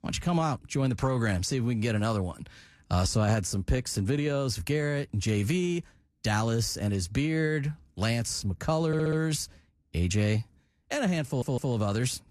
Why don't you come out? Join the program. See if we can get another one. Uh, so I had some pics and videos of Garrett and JV, Dallas and his beard, Lance McCullers, AJ, and a handful of others.